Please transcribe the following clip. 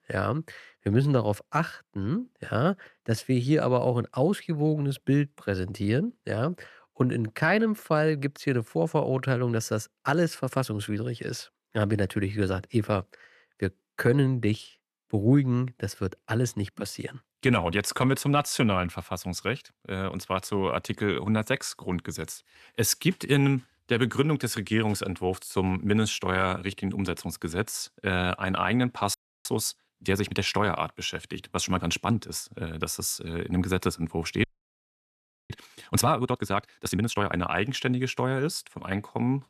ja, wir müssen darauf achten, ja, dass wir hier aber auch ein ausgewogenes Bild präsentieren, ja, und in keinem Fall gibt es hier eine Vorverurteilung, dass das alles verfassungswidrig ist. Da haben wir natürlich gesagt, Eva, wir können dich beruhigen, das wird alles nicht passieren. Genau. Und jetzt kommen wir zum nationalen Verfassungsrecht, und zwar zu Artikel 106 Grundgesetz. Es gibt in der Begründung des Regierungsentwurfs zum Mindeststeuerrichtigen Umsetzungsgesetz einen eigenen Passus, der sich mit der Steuerart beschäftigt, was schon mal ganz spannend ist, dass das in einem Gesetzesentwurf steht. Und zwar wird dort gesagt, dass die Mindeststeuer eine eigenständige Steuer ist vom Einkommen